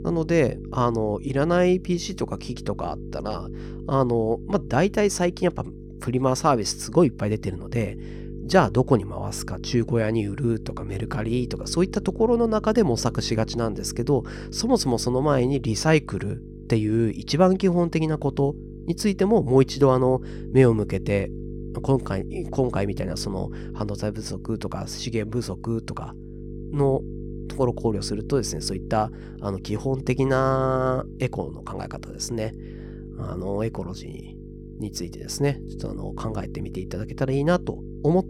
なので、あの、いらない PC とか機器とかあったら、あの、ま、たい最近やっぱプリマーサービスすごいいっぱい出てるので、じゃあどこに回すか、中古屋に売るとかメルカリとかそういったところの中で模索しがちなんですけど、そもそもその前にリサイクルっていう一番基本的なことについてももう一度あの、目を向けて、今回、今回みたいなその半導体不足とか資源不足とかのところ考慮するとですね、そういった、あの、基本的なエコーの考え方ですね。あの、エコロジーについてですね、ちょっとあの、考えてみていただけたらいいなと思って